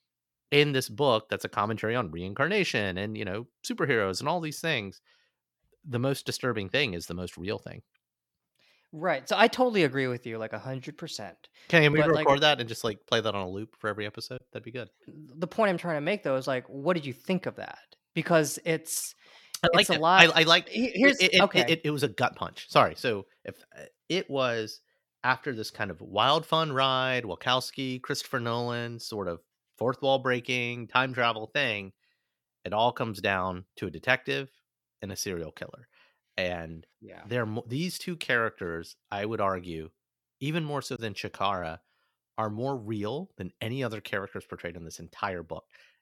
In this book, that's a commentary on reincarnation and, you know, superheroes and all these things, the most disturbing thing is the most real thing. Right. So I totally agree with you, like 100%. Can we but record like, that and just like play that on a loop for every episode? That'd be good. The point I'm trying to make, though, is like, what did you think of that? Because it's like it's that. a lot. I, I like, here's it, okay. it, it, it. It was a gut punch. Sorry. So if it was after this kind of wild, fun ride, Wachowski, Christopher Nolan sort of fourth wall-breaking time travel thing. it all comes down to a detective and a serial killer. and yeah. mo- these two characters, i would argue, even more so than chikara, are more real than any other characters portrayed in this entire book.